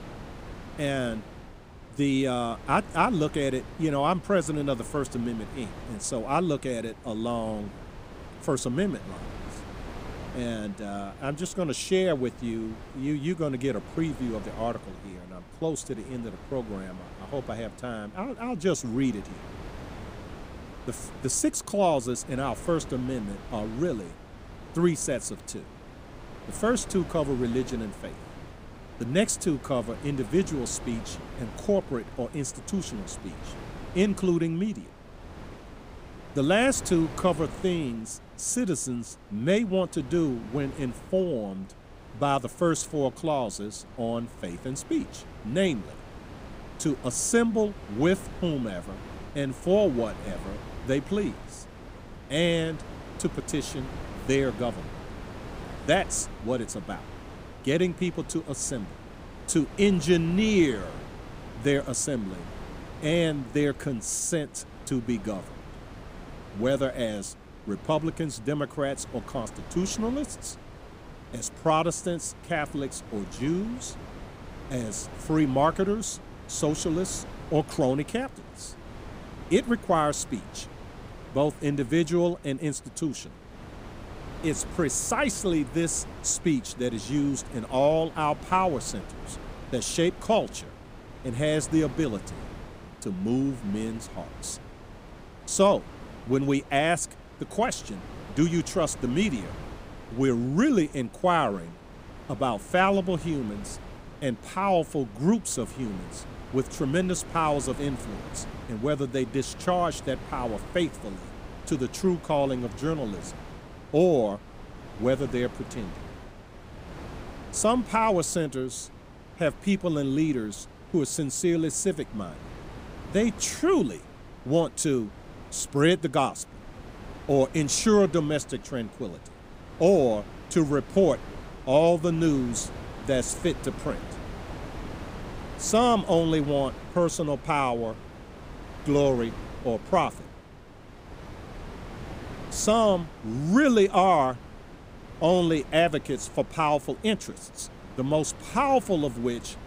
and the uh, I, I look at it you know i'm president of the first amendment inc and so i look at it along first amendment lines and uh, i'm just going to share with you, you you're going to get a preview of the article here and i'm close to the end of the program i, I hope i have time i'll, I'll just read it here the, f- the six clauses in our first amendment are really three sets of two the first two cover religion and faith the next two cover individual speech and corporate or institutional speech, including media. the last two cover things citizens may want to do when informed by the first four clauses on faith and speech, namely, to assemble with whomever and for whatever they please, and to petition their government. that's what it's about. getting people to assemble, to engineer, their assembling and their consent to be governed, whether as Republicans, Democrats, or constitutionalists, as Protestants, Catholics, or Jews, as free marketers, socialists, or crony capitalists. It requires speech, both individual and institutional. It's precisely this speech that is used in all our power centers that shape culture and has the ability to move men's hearts so when we ask the question do you trust the media we're really inquiring about fallible humans and powerful groups of humans with tremendous powers of influence and whether they discharge that power faithfully to the true calling of journalism or whether they're pretending some power centers have people and leaders who are sincerely civic minded? They truly want to spread the gospel or ensure domestic tranquility or to report all the news that's fit to print. Some only want personal power, glory, or profit. Some really are only advocates for powerful interests. The most powerful of which